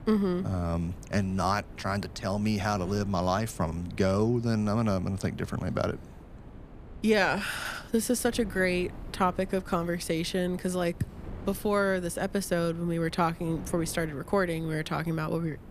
mm-hmm. um, and not trying to tell me how to live my life from go, then I'm going gonna, I'm gonna to think differently about it. Yeah. This is such a great topic of conversation because like, before this episode when we were talking before we started recording we were talking about what we